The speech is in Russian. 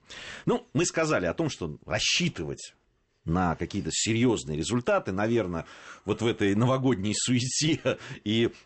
Ну, мы сказали о том, что рассчитывать на какие-то серьезные результаты, наверное, вот в этой новогодней суете и